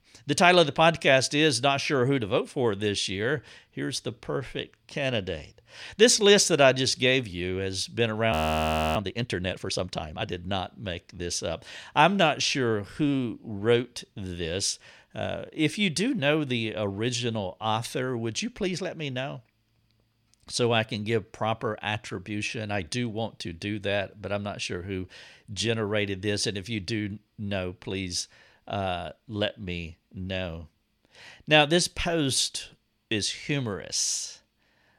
the title of the podcast is not sure who to vote for this year here's the perfect candidate. this list that i just gave you has been around the internet for some time i did not make this up i'm not sure who wrote this uh, if you do know the original author would you please let me know so i can give proper attribution i do want to do that but i'm not sure who generated this and if you do know please uh, let me know now this post is humorous